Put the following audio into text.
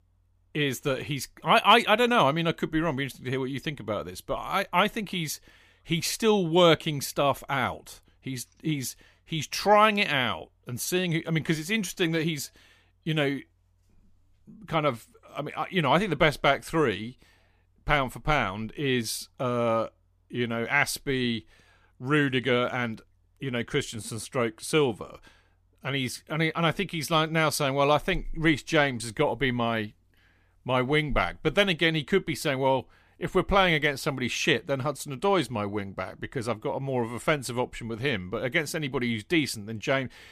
is that he's I, I, I don't know. I mean, I could be wrong, be interested to hear what you think about this, but I I think he's he's still working stuff out. He's he's He's trying it out and seeing. Who, I mean, because it's interesting that he's, you know, kind of. I mean, I, you know, I think the best back three, pound for pound, is, uh, you know, Aspie, Rudiger, and you know, Christensen, Stroke, Silver, and he's and he, and I think he's like now saying, well, I think Reece James has got to be my my wing back, but then again, he could be saying, well. If we're playing against somebody's shit, then Hudson odois my wing back because I've got a more of an offensive option with him. But against anybody who's decent, then James,